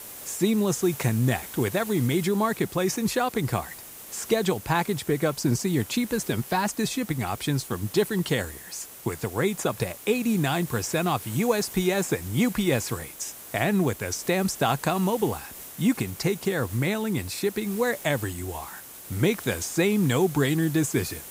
seamlessly connect with every major marketplace and shopping cart. Schedule package pickups and see your cheapest and fastest shipping options from different carriers. With rates up to 89% off USPS and UPS rates. And with the Stamps.com mobile app, you can take care of mailing and shipping wherever you are. Make the same no brainer decision